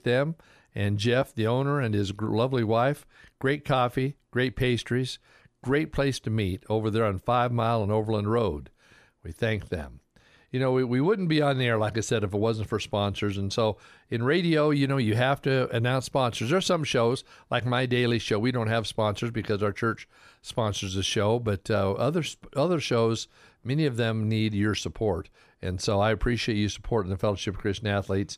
them and Jeff, the owner, and his lovely wife. Great coffee, great pastries, great place to meet over there on Five Mile and Overland Road. We thank them. You know, we, we wouldn't be on there, like I said, if it wasn't for sponsors. And so in radio, you know, you have to announce sponsors. There are some shows, like My Daily Show, we don't have sponsors because our church sponsors the show. But uh, other, other shows, many of them need your support. And so I appreciate you supporting the Fellowship of Christian Athletes.